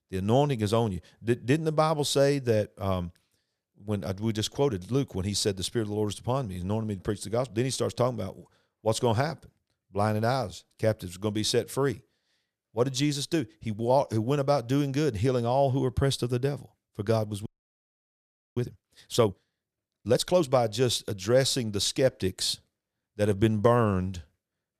The anointing is on you. D- didn't the Bible say that um, when I, we just quoted Luke when he said, "The Spirit of the Lord is upon me; He's anointing me to preach the gospel"? Then he starts talking about what's going to happen: blinded eyes, captives are going to be set free what did jesus do he went about doing good and healing all who were pressed of the devil for god was with him so let's close by just addressing the skeptics that have been burned